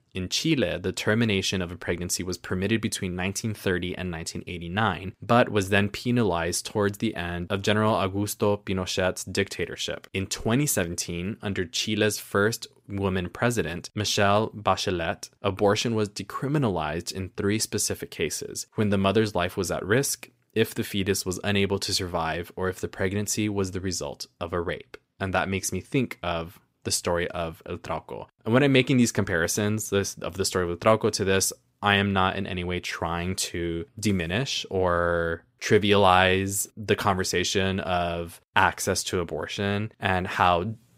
in Chile, the termination of a pregnancy was permitted between 1930 and 1989, but was then penalized towards the end of General Augusto Pinochet's dictatorship. In 2017, under Chile's first woman president, Michelle Bachelet, abortion was decriminalized in three specific cases when the mother's life was at risk, if the fetus was unable to survive, or if the pregnancy was the result of a rape. And that makes me think of. The story of El Traco, and when I'm making these comparisons this, of the story of El Traco to this, I am not in any way trying to diminish or trivialize the conversation of access to abortion and how